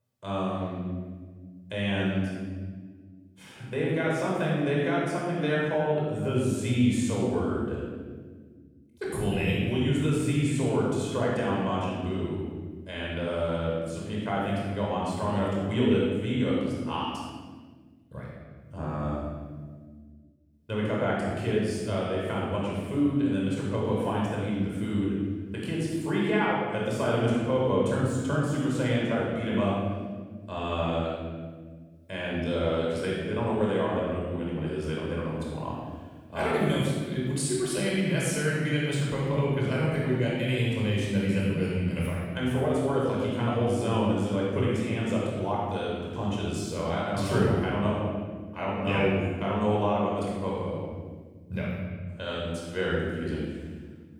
Um, and they've got something. They've got something there called the Z Sword. It's a cool name. We'll use the Z Sword to strike down Majin Buu. And uh, the Supreme Kai thinks that Gohan is strong enough to wield it. Vigo does not. Right. Uh, then we cut back to the kids. Uh, they found a bunch of food. And then Mr. Popo finds them eating the food. The kids freak out at the sight of Mr. Popo. Turns, turn Super Saiyan and try to beat him up, uh, and because uh, they, they don't know where they are, they don't know who anyone is. They don't they don't know what's going on. Uh, I don't even know if would Super Saiyan be necessary to beat up Mr. Popo because I don't think we've got any inclination that he's ever been in a fight. I mean, for what it's worth, like he kind of holds his own, is like putting his hands up to block the the punches. So I, I don't it's know. True. I don't know. I don't know. Yeah. I don't know a lot about Mr. Popo. No, uh, it's very confusing.